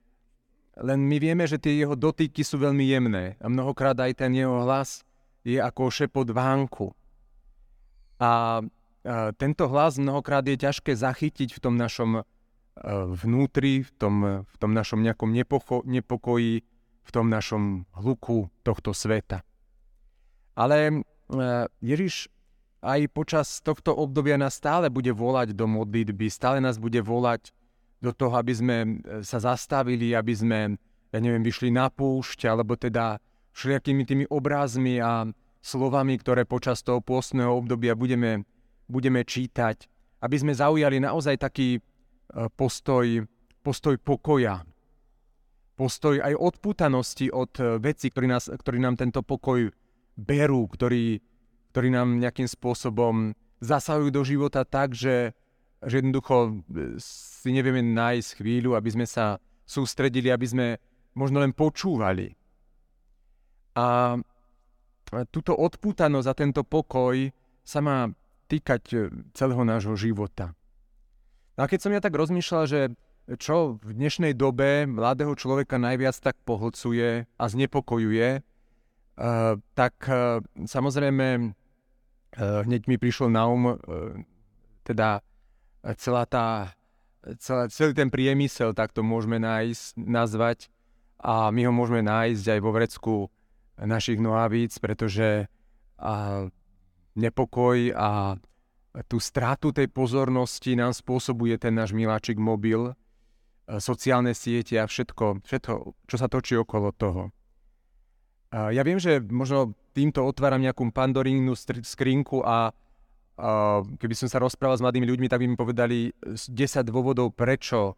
Len my vieme, že tie jeho dotýky sú veľmi jemné a mnohokrát aj ten jeho hlas je ako šepot vánku. A, a tento hlas mnohokrát je ťažké zachytiť v tom našom e, vnútri, v tom, v tom našom nejakom nepocho- nepokoji, v tom našom hluku tohto sveta. Ale e, Ježiš aj počas tohto obdobia nás stále bude volať do modlitby, stále nás bude volať do toho, aby sme sa zastavili, aby sme, ja neviem, vyšli na púšť, alebo teda všelijakými tými obrázmi a slovami, ktoré počas toho pôstneho obdobia budeme, budeme čítať, aby sme zaujali naozaj taký postoj, postoj pokoja, postoj aj odputanosti od veci, ktorí nám tento pokoj berú, ktorí nám nejakým spôsobom zasahujú do života tak, že, že jednoducho si nevieme nájsť chvíľu, aby sme sa sústredili, aby sme možno len počúvali. A túto odputanosť a tento pokoj sa má týkať celého nášho života. No a keď som ja tak rozmýšľal, že čo v dnešnej dobe mladého človeka najviac tak pohľcuje a znepokojuje, tak samozrejme hneď mi prišlo na um teda celá tá, celý ten priemysel, tak to môžeme nájsť, nazvať a my ho môžeme nájsť aj vo Vrecku, našich noávíc, pretože a nepokoj a tú strátu tej pozornosti nám spôsobuje ten náš miláčik mobil, sociálne siete a všetko, všetko, čo sa točí okolo toho. A ja viem, že možno týmto otváram nejakú pandorínnu stri- skrinku a, a keby som sa rozprával s mladými ľuďmi, tak by mi povedali 10 dôvodov, prečo